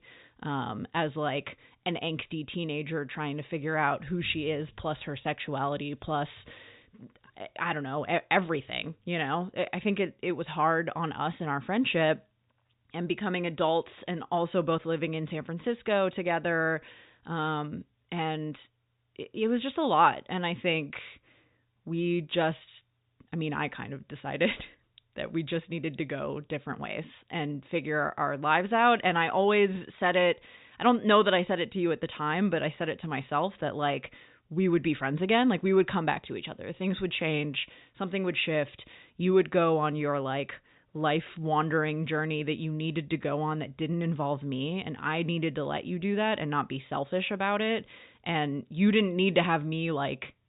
um, as like an angsty teenager trying to figure out who she is, plus her sexuality, plus I don't know everything. You know, I think it it was hard on us in our friendship and becoming adults, and also both living in San Francisco together, um, and it, it was just a lot. And I think. We just, I mean, I kind of decided that we just needed to go different ways and figure our lives out. And I always said it, I don't know that I said it to you at the time, but I said it to myself that like we would be friends again. Like we would come back to each other. Things would change. Something would shift. You would go on your like life wandering journey that you needed to go on that didn't involve me. And I needed to let you do that and not be selfish about it. And you didn't need to have me like,